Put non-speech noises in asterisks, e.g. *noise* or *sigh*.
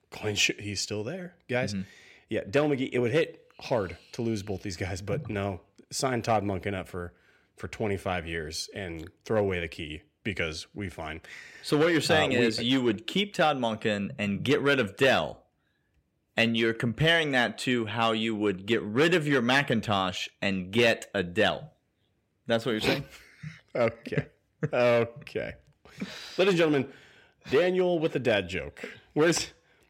Glenn, Sh- he's still there, guys. Mm-hmm. Yeah. Del McGee, it would hit hard to lose both these guys, but no, sign Todd Monkin up for, for 25 years and throw away the key because we find so what you're saying uh, we, is you would keep todd monken and get rid of dell and you're comparing that to how you would get rid of your macintosh and get a dell that's what you're saying *laughs* okay *laughs* okay ladies *laughs* and uh, gentlemen daniel with a dad joke where's